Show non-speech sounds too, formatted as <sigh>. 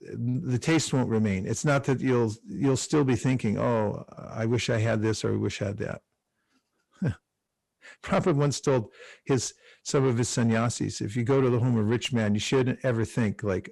The taste won't remain. It's not that you'll you'll still be thinking, oh, I wish I had this or I wish I had that. <laughs> Prophet once told his, some of his sannyasis, if you go to the home of a rich man, you shouldn't ever think like,